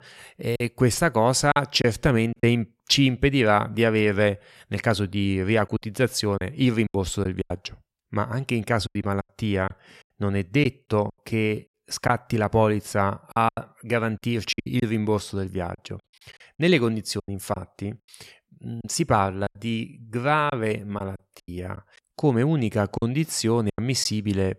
eh, questa cosa certamente in- ci impedirà di avere, nel caso di riacutizzazione, il rimborso del viaggio. Ma anche in caso di malattia non è detto che... Scatti la polizza a garantirci il rimborso del viaggio. Nelle condizioni, infatti, si parla di grave malattia come unica condizione ammissibile